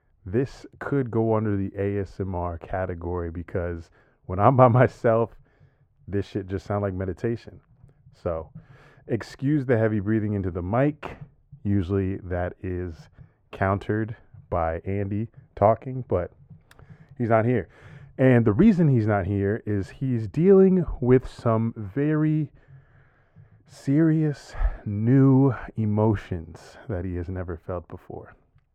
this could go under the ASMR category because when I'm by myself, this shit just sounds like meditation. So, excuse the heavy breathing into the mic. Usually that is countered by Andy talking, but he's not here. And the reason he's not here is he's dealing with some very Serious new emotions that he has never felt before.